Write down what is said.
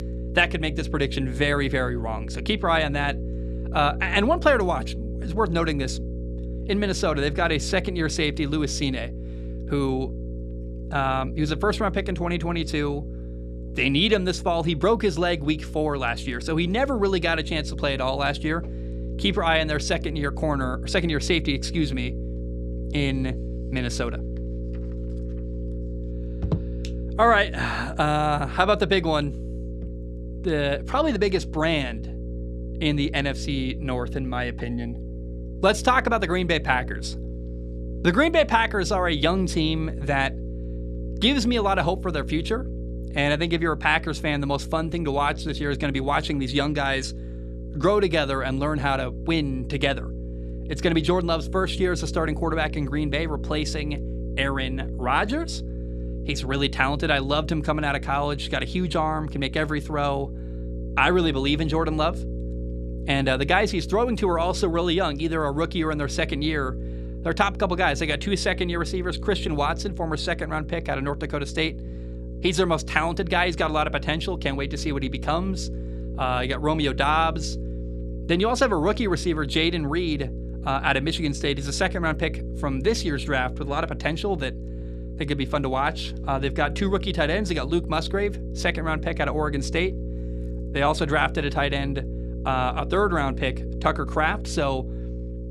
that could make this prediction very, very wrong. So keep your eye on that. Uh, and one player to watch is worth noting this in Minnesota. They've got a second-year safety, Louis Cine, who um, he was a first-round pick in twenty twenty-two. They need him this fall. He broke his leg week four last year, so he never really got a chance to play at all last year. Keep your eye on their second year corner, or second year safety, excuse me, in Minnesota. All right. Uh, how about the big one? The, probably the biggest brand in the NFC North, in my opinion. Let's talk about the Green Bay Packers. The Green Bay Packers are a young team that gives me a lot of hope for their future. And I think if you're a Packers fan, the most fun thing to watch this year is going to be watching these young guys grow together and learn how to win together. it's going to be jordan love's first year as a starting quarterback in green bay, replacing aaron rodgers. he's really talented. i loved him coming out of college. he's got a huge arm. can make every throw. i really believe in jordan love. and uh, the guys he's throwing to are also really young, either a rookie or in their second year. they're top couple guys. they got two second-year receivers, christian watson, former second-round pick out of north dakota state. he's their most talented guy. he's got a lot of potential. can't wait to see what he becomes. Uh, you got romeo dobbs then you also have a rookie receiver jaden reed uh, out of michigan state he's a second-round pick from this year's draft with a lot of potential that i think could be fun to watch uh, they've got two rookie tight ends they've got luke musgrave second-round pick out of oregon state they also drafted a tight end uh, a third-round pick tucker craft so